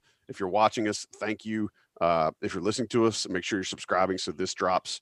If you're watching us, thank you. Uh, if you're listening to us, make sure you're subscribing so this drops